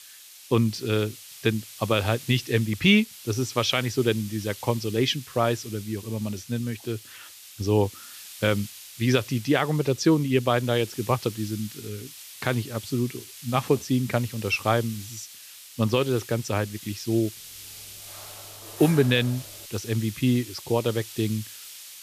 Und äh, denn, aber halt nicht MVP. Das ist wahrscheinlich so, denn dieser Consolation Prize oder wie auch immer man es nennen möchte. So, ähm, wie gesagt, die, die Argumentationen, die ihr beiden da jetzt gebracht habt, die sind. Äh, kann ich absolut nachvollziehen, kann ich unterschreiben. Es ist, man sollte das Ganze halt wirklich so umbenennen. Das MVP ist Quarterback-Ding.